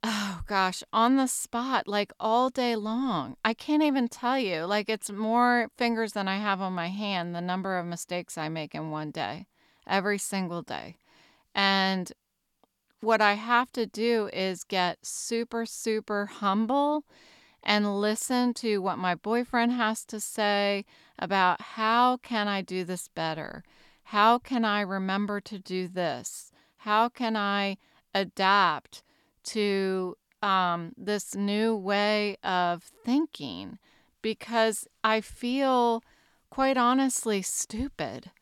Oh gosh, on the spot, like all day long. I can't even tell you. Like, it's more fingers than I have on my hand, the number of mistakes I make in one day, every single day. And what I have to do is get super, super humble and listen to what my boyfriend has to say about how can I do this better? How can I remember to do this? How can I adapt? to um, this new way of thinking because i feel quite honestly stupid